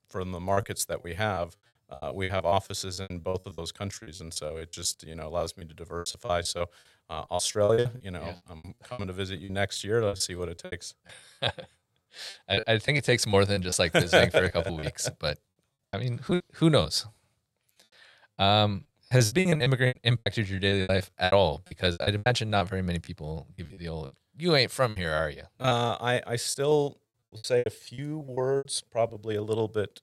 from the markets that we have, uh, we have offices in both of those countries. And so it just, you know, allows me to diversify. So, uh, Australia, you know, yeah. I'm coming to visit you next year to see what it takes. I, I think it takes more than just like visiting for a couple of weeks, but. I mean, who who knows? Um, has being an immigrant impacted your daily life at all? Because I'd imagine not very many people give you the old "You ain't from here, are you?" Uh, I I still will say a few words, probably a little bit